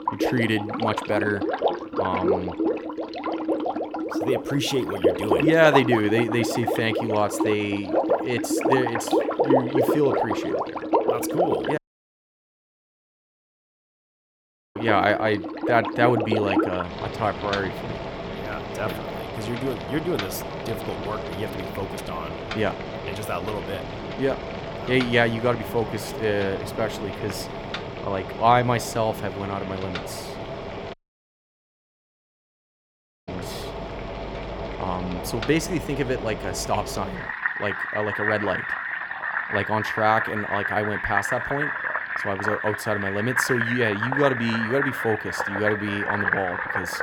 You're treated much better. Um, so they appreciate what you're doing. Yeah, they do. They they say thank you lots. They it's there it's you you feel appreciated there. That's cool. Yeah. yeah, I I that that would be like a, a top priority for me. Yeah, definitely. Because yeah. you're doing you're doing this difficult work that you have to be focused on. Yeah. And just that little bit. Yeah. Oh. Yeah, yeah, you got to be focused, uh, especially because, uh, like I myself have went out of my limits, and, um, so basically think of it like a stop sign, like uh, like a red light, like on track and like I went past that point, so I was outside of my limits. So yeah, you got to be you got to be focused, you got to be on the ball because,